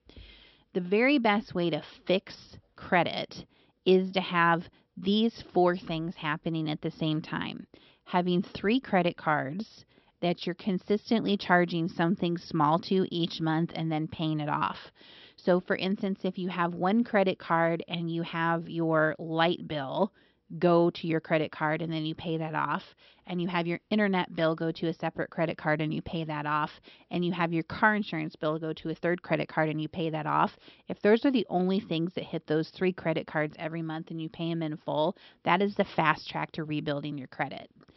The very best way to fix credit is to have these four things happening at the same time: having three credit cards that you're consistently charging something small to each month and then paying it off. So, for instance, if you have one credit card and you have your light bill go to your credit card and then you pay that off, and you have your internet bill go to a separate credit card and you pay that off, and you have your car insurance bill go to a third credit card and you pay that off, if those are the only things that hit those three credit cards every month and you pay them in full, that is the fast track to rebuilding your credit.